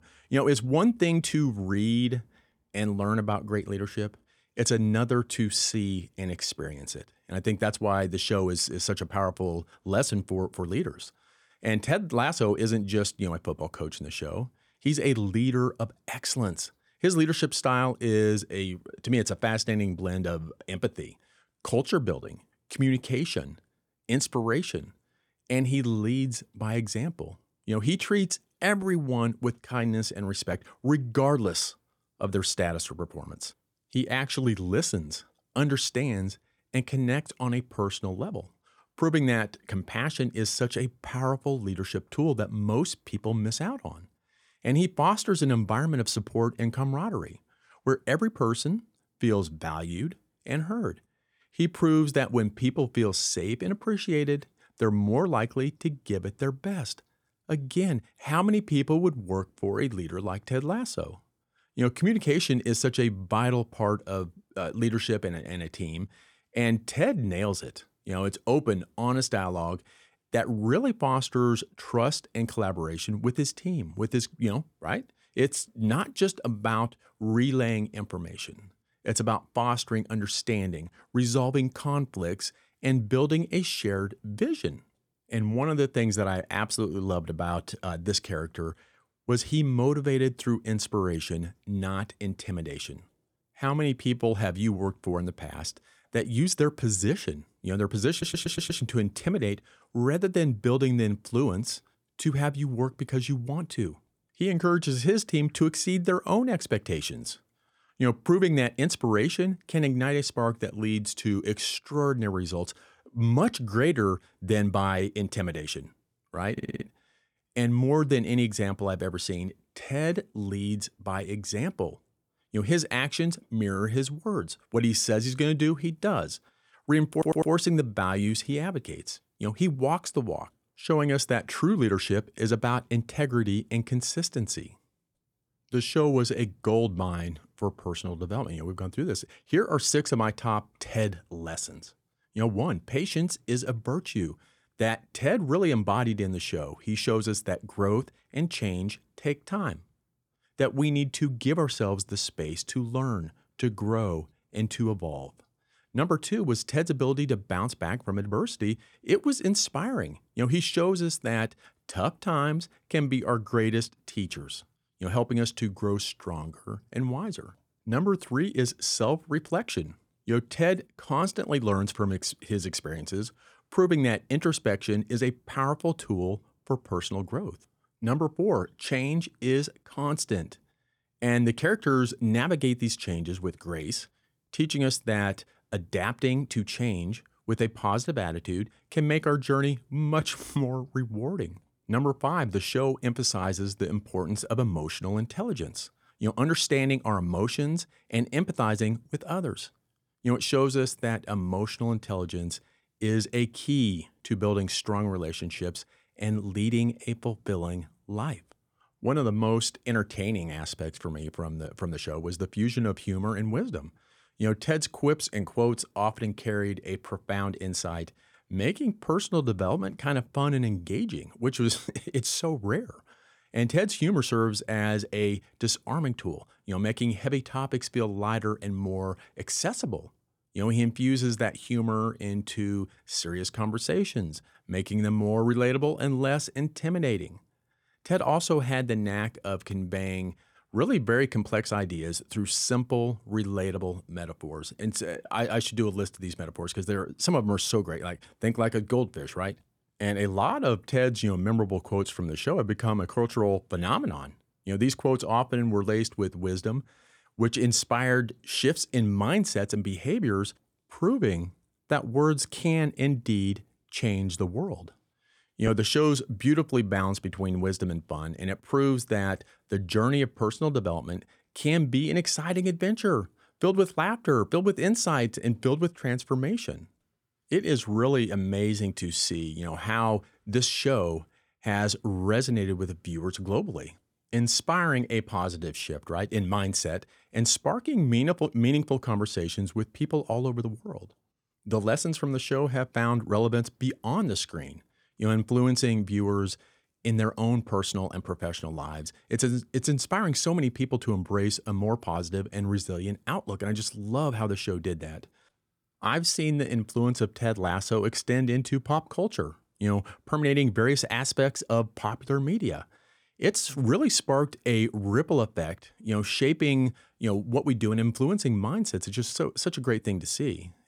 You know, it's one thing to read and learn about great leadership. It's another to see and experience it. And I think that's why the show is, is such a powerful lesson for, for leaders. And Ted Lasso isn't just you know my football coach in the show. He's a leader of excellence. His leadership style is a to me, it's a fascinating blend of empathy, culture building, communication, inspiration. and he leads by example. You know he treats everyone with kindness and respect, regardless of their status or performance. He actually listens, understands, and connects on a personal level, proving that compassion is such a powerful leadership tool that most people miss out on. And he fosters an environment of support and camaraderie where every person feels valued and heard. He proves that when people feel safe and appreciated, they're more likely to give it their best. Again, how many people would work for a leader like Ted Lasso? you know communication is such a vital part of uh, leadership and a, and a team and ted nails it you know it's open honest dialogue that really fosters trust and collaboration with his team with his you know right it's not just about relaying information it's about fostering understanding resolving conflicts and building a shared vision and one of the things that i absolutely loved about uh, this character was he motivated through inspiration, not intimidation? How many people have you worked for in the past that use their position, you know, their position to intimidate rather than building the influence to have you work because you want to? He encourages his team to exceed their own expectations. You know, proving that inspiration can ignite a spark that leads to extraordinary results, much greater than by intimidation, right? And more than any example I've ever seen. Ted leads by example. You know, his actions mirror his words. What he says he's going to do, he does, reinforcing the values he advocates. You know, he walks the walk, showing us that true leadership is about integrity and consistency. The show was a goldmine for personal development. You know, we've gone through this. Here are six of my top Ted lessons. You know, one, patience is a virtue that Ted really embodied in the show. He shows us that growth and change take time. That we need to give ourselves the space to learn, to grow, and to evolve. Number two was Ted's ability to bounce back from adversity. It was inspiring. You know, he shows us that tough times can be our greatest teachers, you know, helping us to grow stronger and wiser. Number three is self-reflection. You know, Ted constantly learns from ex- his experiences, proving that introspection is a powerful tool for personal growth. Number 4, change is constant, and the characters navigate these changes with grace, teaching us that adapting to change with a positive attitude can make our journey much more rewarding. Number 5, the show emphasizes the importance of emotional intelligence, you know, understanding our emotions and empathizing with others. You know, it shows us that emotional intelligence is a key to building strong relationships. And leading a fulfilling life. One of the most entertaining aspects for me from the, from the show was the fusion of humor and wisdom. You know, Ted's quips and quotes often carried a profound insight, making personal development kind of fun and engaging, which was, it's so rare. And Ted's humor serves as a disarming tool, you know, making heavy topics feel lighter and more accessible you know he infuses that humor into serious conversations making them more relatable and less intimidating ted also had the knack of conveying really very complex ideas through simple relatable metaphors and i, I should do a list of these metaphors because some of them are so great like think like a goldfish right and a lot of ted's you know memorable quotes from the show have become a cultural phenomenon you know these quotes often were laced with wisdom which inspired shifts in mindsets and behaviors proving that words can indeed change the world. You know, the show's beautifully balanced between wisdom and fun and it proves that the journey of personal development can be an exciting adventure, filled with laughter, filled with insights and filled with transformation. It is really amazing to see, you know, how this show has resonated with viewers globally inspiring a positive shift, right, in mindset and sparking meaningful, meaningful conversations with people all over the world. The lessons from the show have found relevance beyond the screen, you know, influencing viewers in their own personal and professional lives. It's, it's inspiring so many people to embrace a more positive and resilient outlook, and I just love how the show did that. I've seen the influence of Ted Lasso extend into pop culture, you know, permeating various aspects of popular media. It's really sparked a ripple effect, you know, shaping, you know, what we do and influencing mindsets. It's just so, such a great thing to see.